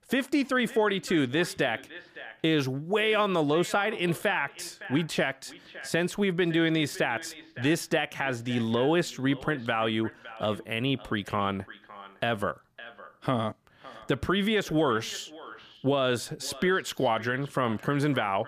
fifty three forty two. This deck. Is way on the low side. In fact, we checked since we've been doing these stats. This deck has the lowest reprint value of any precon ever, huh? The previous worst was Spirit Squadron from Crimson Vow,